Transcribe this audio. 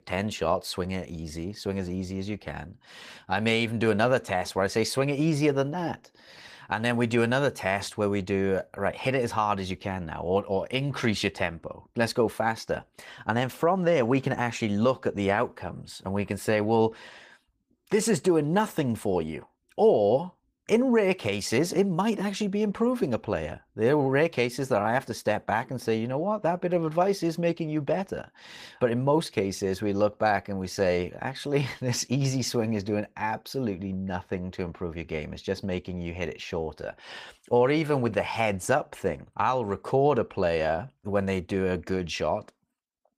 10 shots swing it easy swing as easy as you can i may even do another test where i say swing it easier than that and then we do another test where we do right hit it as hard as you can now or, or increase your tempo let's go faster and then from there we can actually look at the outcomes and we can say well this is doing nothing for you or in rare cases, it might actually be improving a player. There are rare cases that I have to step back and say, you know what, that bit of advice is making you better. But in most cases, we look back and we say, actually, this easy swing is doing absolutely nothing to improve your game. It's just making you hit it shorter. Or even with the heads up thing, I'll record a player when they do a good shot.